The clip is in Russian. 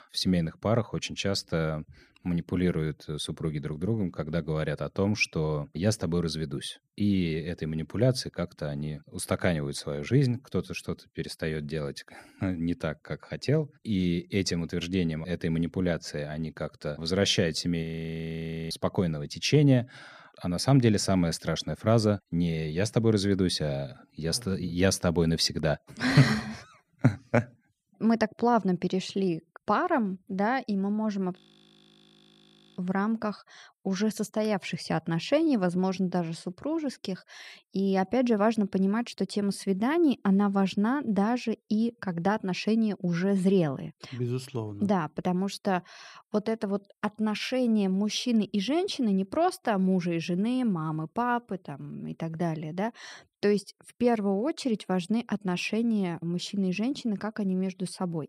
В семейных парах очень часто манипулируют супруги друг другом, когда говорят о том, что я с тобой разведусь. И этой манипуляции как-то они устаканивают свою жизнь, кто-то что-то перестает делать не так, как хотел. И этим утверждением, этой манипуляции они как-то возвращают семейную спокойного течения. А на самом деле самая страшная фраза не я с тобой разведусь, а я с тобой навсегда. Мы так плавно перешли к парам, да, и мы можем обсудить в рамках уже состоявшихся отношений, возможно, даже супружеских. И опять же важно понимать, что тема свиданий, она важна даже и когда отношения уже зрелые. Безусловно. Да, потому что вот это вот отношение мужчины и женщины не просто мужа и жены, мамы, папы там, и так далее, да, то есть в первую очередь важны отношения мужчины и женщины, как они между собой.